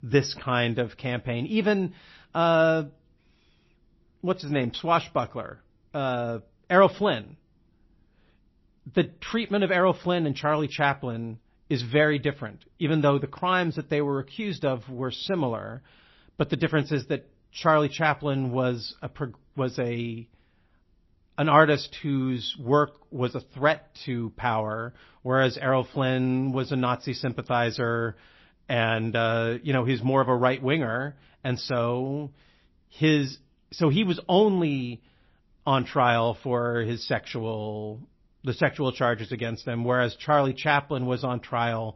this kind of campaign. Even, uh, what's his name? Swashbuckler, uh, Errol Flynn. The treatment of Errol Flynn and Charlie Chaplin is very different, even though the crimes that they were accused of were similar. But the difference is that Charlie Chaplin was a was a an artist whose work was a threat to power, whereas Errol Flynn was a Nazi sympathizer, and uh, you know he's more of a right winger. And so his so he was only on trial for his sexual the sexual charges against him whereas charlie chaplin was on trial